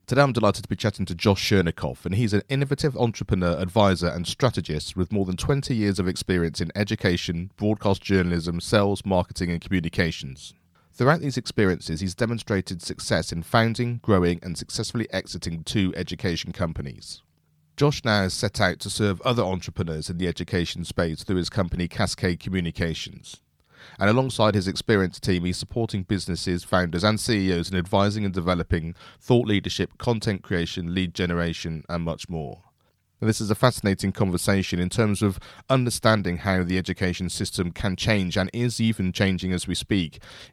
Today, I'm delighted to be chatting to Josh Chernikov, and he's an innovative entrepreneur, advisor, and strategist with more than 20 years of experience in education, broadcast journalism, sales, marketing, and communications. Throughout these experiences, he's demonstrated success in founding, growing, and successfully exiting two education companies. Josh now has set out to serve other entrepreneurs in the education space through his company Cascade Communications. And alongside his experienced team, he's supporting businesses, founders and CEOs in advising and developing thought leadership, content creation, lead generation, and much more. Now, this is a fascinating conversation in terms of understanding how the education system can change and is even changing as we speak.